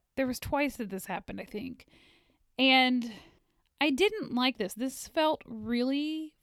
There was twice that this happened, I think. And I didn't like this. This felt really